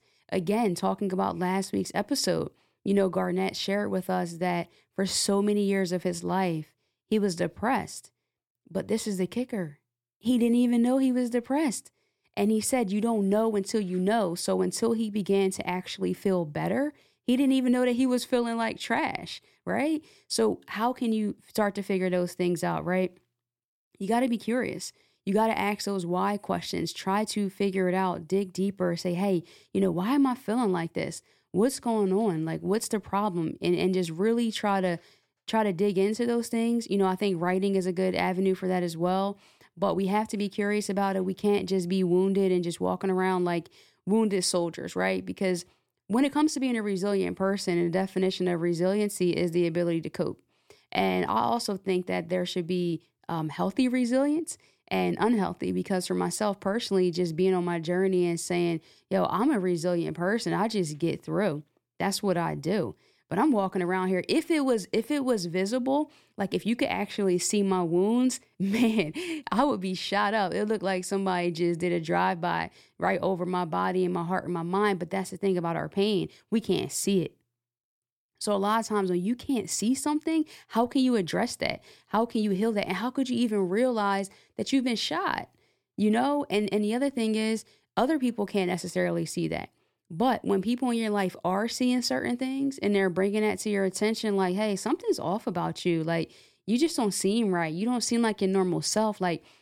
Again, talking about last week's episode, you know, Garnett shared with us that for so many years of his life, he was depressed. But this is the kicker he didn't even know he was depressed and he said you don't know until you know so until he began to actually feel better he didn't even know that he was feeling like trash right so how can you start to figure those things out right you got to be curious you got to ask those why questions try to figure it out dig deeper say hey you know why am i feeling like this what's going on like what's the problem and and just really try to try to dig into those things you know i think writing is a good avenue for that as well but we have to be curious about it we can't just be wounded and just walking around like wounded soldiers right because when it comes to being a resilient person the definition of resiliency is the ability to cope and i also think that there should be um, healthy resilience and unhealthy because for myself personally just being on my journey and saying yo i'm a resilient person i just get through that's what i do but I'm walking around here. If it was, if it was visible, like if you could actually see my wounds, man, I would be shot up. It looked like somebody just did a drive-by right over my body and my heart and my mind. But that's the thing about our pain. We can't see it. So a lot of times when you can't see something, how can you address that? How can you heal that? And how could you even realize that you've been shot? You know? And, and the other thing is other people can't necessarily see that. But when people in your life are seeing certain things and they're bringing that to your attention, like, hey, something's off about you. Like, you just don't seem right. You don't seem like your normal self. Like,